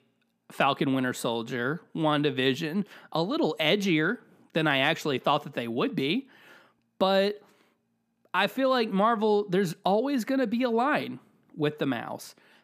Falcon Winter Soldier, WandaVision, a little edgier than I actually thought that they would be. But I feel like Marvel, there's always going to be a line with the mouse.